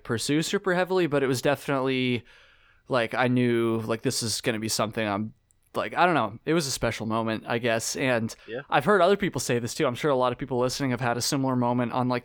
pursue super heavily, but it was definitely like I knew like this is going to be something I'm like, I don't know. It was a special moment, I guess. And yeah. I've heard other people say this too. I'm sure a lot of people listening have had a similar moment on